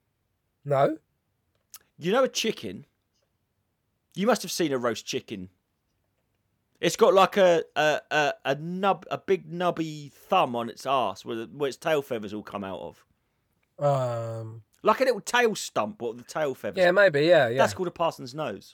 No. You know a chicken. You must have seen a roast chicken. It's got like a, a, a, a nub, a big nubby thumb on its ass, where, the, where its tail feathers all come out of. Um, like a little tail stump, what the tail feathers. Yeah, are. maybe. Yeah, yeah. That's called a parson's nose.